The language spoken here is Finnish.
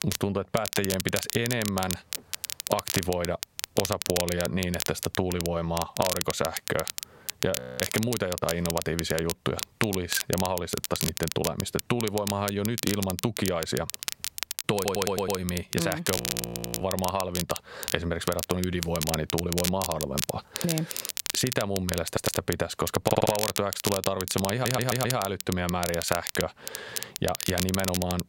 musta tuntuu, että päättäjien pitäisi enemmän aktivoida osapuolia niin, että tästä tuulivoimaa, aurinkosähköä, ja ehkä muita jotain innovatiivisia juttuja tulisi ja mahdollistettaisiin niiden tulemista. Tuulivoimahan jo nyt ilman tukiaisia toimii ja mm. sähkö on varmaan halvinta. Esimerkiksi verrattuna ydinvoimaan, niin tuulivoima on halvempaa. Niin. Sitä mun mielestä pitäisi, koska Power tulee tarvitsemaan ihan älyttömiä määriä sähköä. Ja, ja nimenomaan